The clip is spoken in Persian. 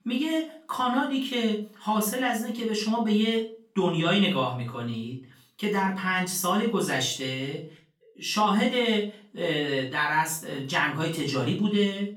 میگه کانالی که حاصل از نه که به شما به یه دنیای نگاه میکنید که در پنج سال گذشته شاهد در از جنگ های تجاری بوده